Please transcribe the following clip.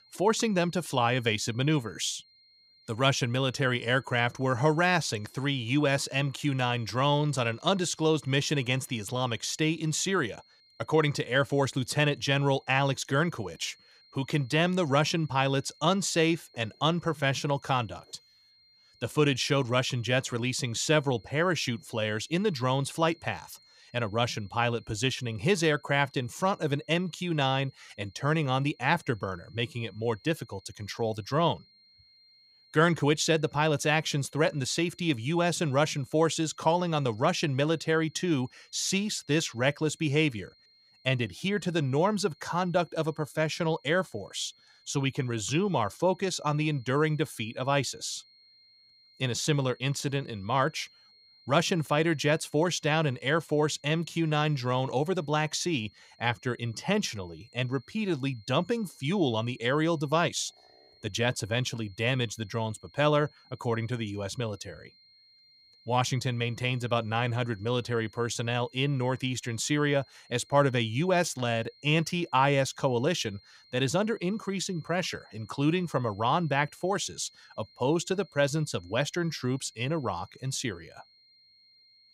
forcing them to fly evasive maneuvers. The Russian military aircraft were harassing three U.S. MQ 9 drones on an undisclosed mission against the Islamic State in Syria, according to Air Force Lieutenant General Alex Gernkowicz, who condemned the Russian pilots' unsafe and unprofessional conduct. The footage showed Russian jets releasing several parachute flares in the drone's flight path and a Russian pilot positioning his aircraft in front of an MQ-9 and turning on the afterburner making it more difficult to control the drone. Gurnkovich said the pilot's actions threatened the safety of US and Russian forces calling on the Russian military to cease this reckless behavior and adhere to the norms of conduct of a professional air force so we can resume our focus on the enduring defeat of ISIS. In a similar incident in March, Russian fighter jets forced down an Air Force MQ 9 drone over the Black Sea after intentionally and repeatedly dumping fuel on the aerial device. The jets eventually damaged the drone's propeller, according to the U.S. military. Washington maintains about 900 military personnel in northeastern Syria as part of a U.S. led anti IS coalition that is under increasing pressure, including from Iran backed forces opposed to the presence of Western troops in Iraq and Syria.